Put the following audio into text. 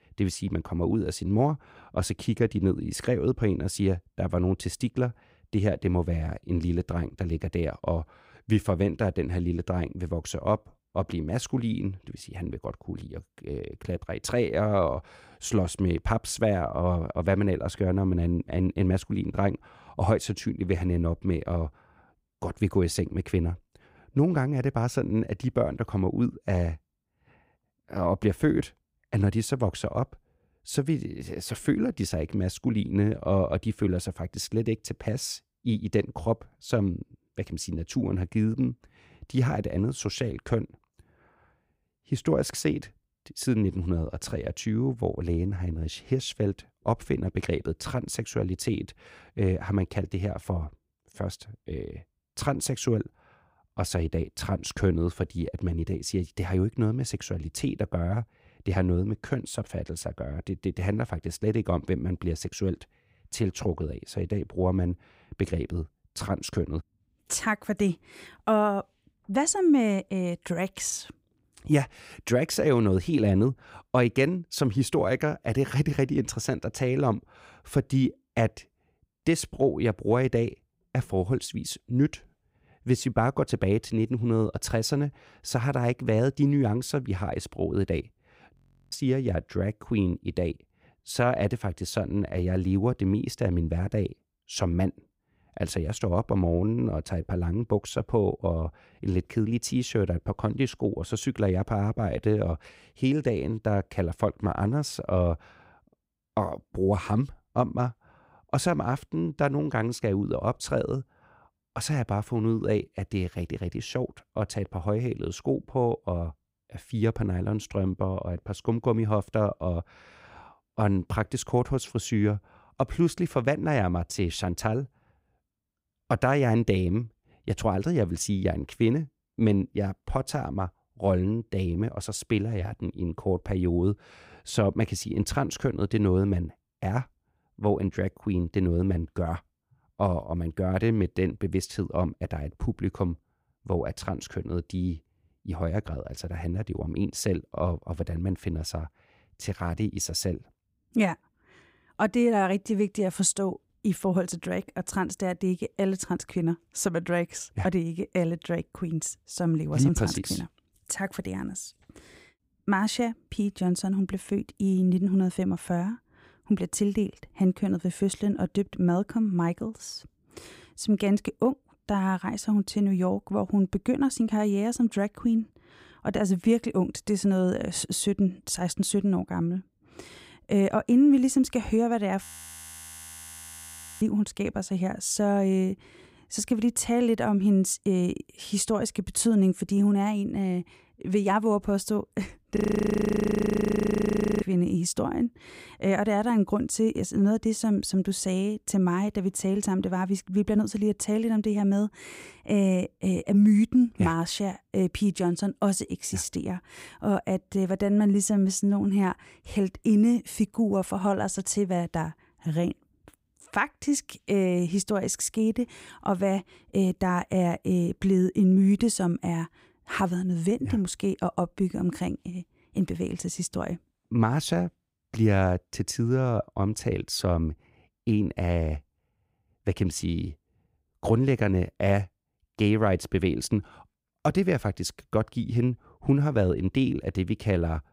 det vil sige, at man kommer ud af sin mor, og så kigger de ned i skrevet på en og siger, at der var nogle testikler, det her det må være en lille dreng, der ligger der, og vi forventer, at den her lille dreng vil vokse op at blive maskulin, det vil sige, at han vil godt kunne lide at øh, klatre i træer, og slås med papsvær, og, og hvad man ellers gør, når man er en, en, en maskulin dreng, og højst så vil han ende op med, at godt vil gå i seng med kvinder. Nogle gange er det bare sådan, at de børn, der kommer ud af og bliver født, at når de så vokser op, så, vil, så føler de sig ikke maskuline, og, og de føler sig faktisk slet ikke tilpas i, i den krop, som hvad kan man sige, naturen har givet dem. De har et andet socialt køn, Historisk set, siden 1923, hvor lægen Heinrich Hirschfeldt opfinder begrebet transseksualitet, øh, har man kaldt det her for først øh, transseksuel, og så i dag transkønnet, fordi at man i dag siger, at det har jo ikke noget med seksualitet at gøre, det har noget med kønsopfattelse at gøre. Det, det, det handler faktisk slet ikke om, hvem man bliver seksuelt tiltrukket af, så i dag bruger man begrebet transkønnet. Tak for det. Og hvad så med øh, drags? Ja, drag er jo noget helt andet, og igen som historiker er det rigtig, rigtig interessant at tale om, fordi at det sprog, jeg bruger i dag, er forholdsvis nyt. Hvis vi bare går tilbage til 1960'erne, så har der ikke været de nuancer, vi har i sproget i dag. siger, at jeg er drag queen i dag, så er det faktisk sådan, at jeg lever det meste af min hverdag som mand. Altså, jeg står op om morgenen og tager et par lange bukser på og en lidt kedelig t-shirt og et par kondisko, og så cykler jeg på arbejde, og hele dagen, der kalder folk mig Anders og, og bruger ham om mig. Og så om aftenen, der nogle gange skal jeg ud og optræde, og så har jeg bare fundet ud af, at det er rigtig, rigtig sjovt at tage et par højhælede sko på og fire par nylonstrømper og et par skumgummihofter og, og en praktisk korthodsfrisyr. Og pludselig forvandler jeg mig til Chantal. Og der er jeg en dame. Jeg tror aldrig, jeg vil sige, at jeg er en kvinde, men jeg påtager mig rollen dame, og så spiller jeg den i en kort periode. Så man kan sige, at en transkønnet det er noget, man er, hvor en drag queen det er noget, man gør. Og, og man gør det med den bevidsthed om, at der er et publikum, hvor at transkønnet, de er transkønnet i højere grad. Altså der handler det jo om en selv, og, og hvordan man finder sig til rette i sig selv. Ja, og det er da rigtig vigtigt at forstå. I forhold til drag og trans, der er det ikke alle transkvinder, som er drags, ja. og det er ikke alle drag queens, som lever Lige som transkvinder. Præcis. Tak for det, Anders. Marcia P. Johnson hun blev født i 1945. Hun blev tildelt, hankønnet ved fødslen og dybt Malcolm Michaels. Som ganske ung der rejser hun til New York, hvor hun begynder sin karriere som drag queen. Og det er altså virkelig ungt. Det er sådan noget 16-17 år gammel. Øh, og inden vi ligesom skal høre, hvad det er for liv, hun skaber sig her, så. Øh så skal vi lige tale lidt om hendes øh, historiske betydning, fordi hun er en, øh, vil jeg våge påstå, den transkvinde i historien. Øh, og det er der en grund til. Altså noget af det, som, som du sagde til mig, da vi talte sammen, det var, at vi, vi bliver nødt til lige at tale lidt om det her med, øh, at myten ja. Marsha øh, P. Johnson også eksisterer. Ja. Og at øh, hvordan man ligesom med sådan nogle her inde figurer forholder sig til, hvad der rent, faktisk øh, historisk skete og hvad øh, der er øh, blevet en myte, som er har været nødvendig ja. måske at opbygge omkring øh, en bevægelseshistorie. Marsha bliver til tider omtalt som en af, hvad kan man sige, grundlæggerne af gay rights bevægelsen og det vil jeg faktisk godt give hende. Hun har været en del af det, vi kalder